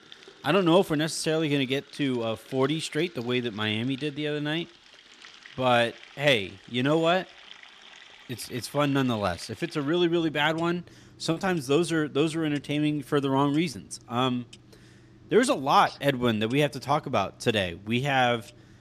i don't know if we're necessarily going to get to a 40 straight the way that miami did the other night but hey you know what it's, it's fun nonetheless if it's a really really bad one sometimes those are those are entertaining for the wrong reasons um, there's a lot edwin that we have to talk about today we have